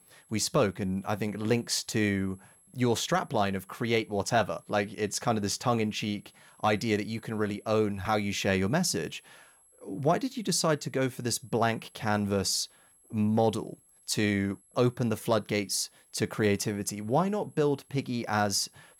we spoke, and I think links to your strapline of "create whatever." Like it's kind of this tongue-in-cheek idea that you can really own how you share your message. Why did you decide to go for this blank canvas model to open the floodgates to creativity? Why not build Piggy as,